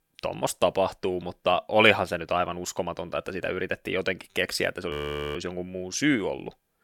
tuommoista tapahtuu, mutta olihan se nyt aivan uskomatonta, että sitä yritettiin jotenkin keksiä, että se olisi jonkun muun syy